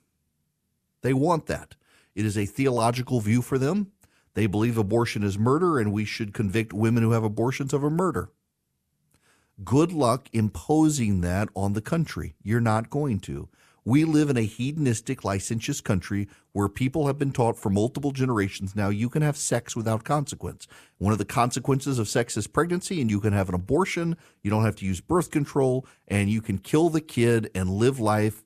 They want that. It is a theological view for them. They believe abortion is murder and we should convict women who have abortions of a murder. Good luck imposing that on the country. You're not going to. We live in a hedonistic, licentious country where people have been taught for multiple generations now you can have sex without consequence. One of the consequences of sex is pregnancy, and you can have an abortion. You don't have to use birth control, and you can kill the kid and live life